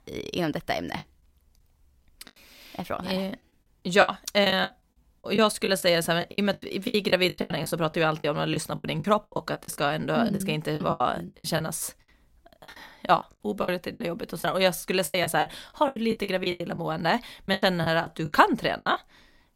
i, inom detta ämne? är frågan. Uh, ja. Uh. Och jag skulle säga så i med att vi i gravidträning så pratar vi alltid om att lyssna på din kropp och att det ska ändå, mm. det ska inte vara, det kännas ja, obehagligt eller jobbigt och så Och jag skulle säga så här, har du lite gravid men känner att du kan träna,